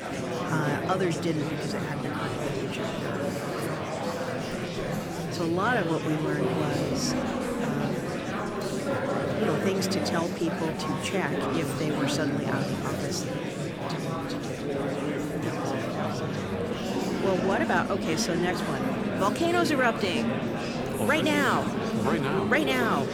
Uh, others didn't because it hadn't occurred to them to check their work phone. Yeah. So, a lot of what we learned was um, you know, things to tell people to check if they were suddenly out of the office and you know didn't know what to do. and that yeah. was a that was a help. Well, what about okay, so next one, volcanoes erupting. All right, right now. right now. right now.